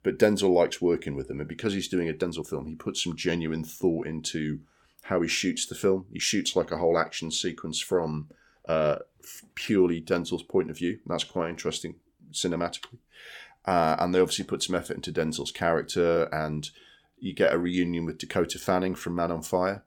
but denzel likes working with him and because he's doing a denzel film he puts some genuine thought into how he shoots the film he shoots like a whole action sequence from uh, purely Denzel's point of view—that's quite interesting, cinematically—and uh, they obviously put some effort into Denzel's character. And you get a reunion with Dakota Fanning from *Man on Fire*.